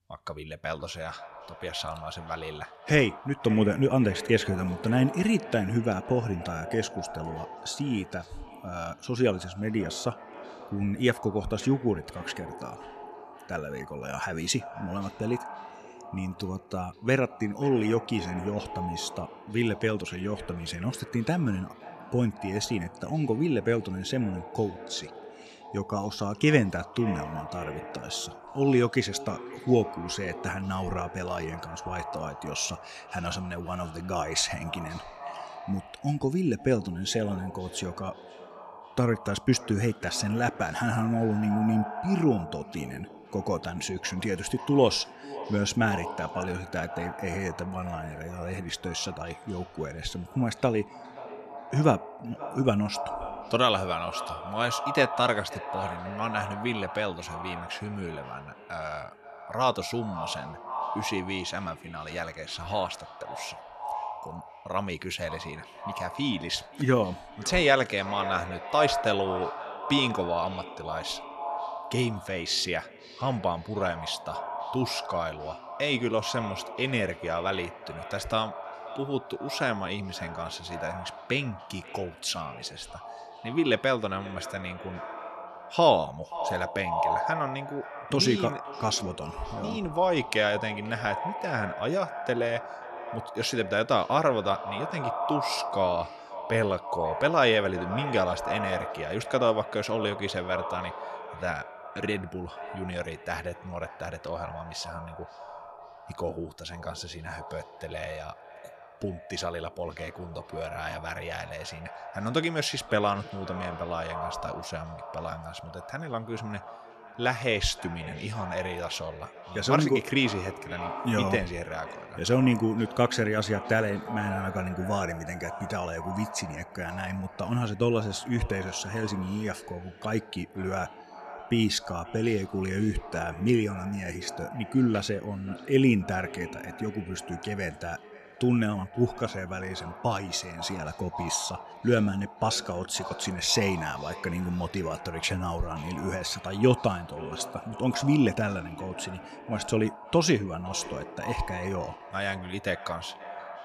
vaikka Ville Peltosen ja Topias Salmaisen välillä. Hei, nyt on muuten, nyt anteeksi keskitytään, mutta näin erittäin hyvää pohdintaa ja keskustelua siitä äh, sosiaalisessa mediassa, kun IFK kohtasi Jukurit kaksi kertaa tällä viikolla ja hävisi molemmat pelit niin tuota, verrattiin Olli Jokisen johtamista Ville Peltosen johtamiseen. Ostettiin tämmöinen pointti esiin, että onko Ville Peltonen semmoinen koutsi, joka osaa keventää tunnelmaa tarvittaessa. Olli Jokisesta huokuu se, että hän nauraa pelaajien kanssa että jossa hän on semmoinen one of the guys henkinen. Mutta onko Ville Peltonen sellainen koutsi, joka tarvittaessa pystyy heittämään sen läpään? Hänhän on ollut niin, niin piruntotinen koko tämän syksyn. Tietysti tulos myös määrittää paljon sitä, että ei, ei one lehdistöissä tai joukkue edessä. Mutta mielestäni tämä oli hyvä, no, hyvä, nosto. Todella hyvä nosto. Mä jos itse tarkasti pohdin, niin mä oon nähnyt Ville Peltosen viimeksi hymyilevän raatosummasen äh, Raato Summosen 95 m finaalin jälkeisessä haastattelussa, kun Rami kyseli siinä, mikä fiilis. Joo. Mut sen jälkeen mä oon nähnyt taistelua, piinkovaa ammattilais, gamefaceä, hampaan puremista, tuskailua, ei kyllä ole semmoista energiaa välittynyt. Tästä on puhuttu useamman ihmisen kanssa siitä esimerkiksi penkkikoutsaamisesta. Niin Ville Peltonen on mun mielestä niin kuin haamu siellä penkillä. Hän on niin kuin tosi Niin, kasvoton. niin joo. vaikea jotenkin nähdä, että mitä hän ajattelee, mutta jos sitä pitää jotain arvata, niin jotenkin tuskaa, pelkoa, pelaajia ei välity minkäänlaista energiaa. Just katsoin vaikka, jos oli jokin sen vertaan, niin Red Bull juniori tähdet, nuoret tähdet ohjelmaa, missä hän niinku Niko Huhtasen kanssa siinä höpöttelee ja punttisalilla polkee kuntopyörää ja värjäilee siinä. Hän on toki myös siis pelaanut muutamien pelaajien kanssa tai useammankin pelaajien kanssa, mutta hänellä on kyllä semmoinen lähestyminen ihan eri tasolla. Niin varsinkin on, kun... kriisihetkellä, niin Joo. miten siihen reagoidaan? Ja se on niin kuin, nyt kaksi eri asiaa. Täällä ei, mä en ainakaan niin vaadi mitenkään, että pitää olla joku ja näin, mutta onhan se tollasessa yhteisössä Helsingin IFK, kun kaikki lyö piiskaa, peli ei kulje yhtään miljoona miehistö, niin kyllä, se on elintärkeää, että joku pystyy keventämään tunnelman puhkaseen välisen paiseen siellä kopissa, lyömään ne paskaotsikot sinne seinään vaikka niin kuin motivaattoriksi ja nauraan niillä yhdessä tai jotain tuollaista. Mutta onko Ville tällainen coach, Niin Mielestäni se oli tosi hyvä nosto, että ehkä ei ole. Mä jään kyllä itse kanssa